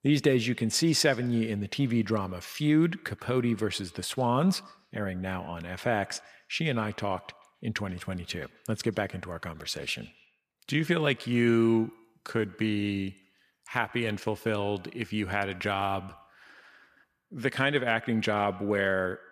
These days, you can see Sevigny in the TV drama *Feud: Capote vs. the Swans*, airing now on FX. She and I talked in 2022. Let's get back into our conversation. Do you feel like you could be? happy and fulfilled if you had a job the kind of acting job where